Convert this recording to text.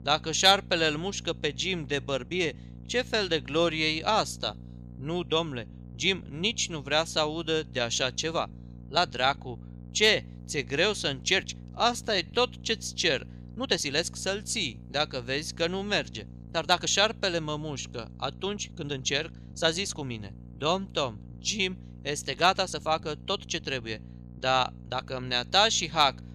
Dacă șarpele îl mușcă pe gim de bărbie, ce fel de glorie e asta? Nu, domnule, Jim nici nu vrea să audă de așa ceva. La dracu! Ce? Ți-e greu să încerci? asta e tot ce-ți cer. Nu te silesc să-l ții, dacă vezi că nu merge. Dar dacă șarpele mă mușcă, atunci când încerc, s-a zis cu mine. Dom Tom, Jim este gata să facă tot ce trebuie. dar dacă îmi neata și hac,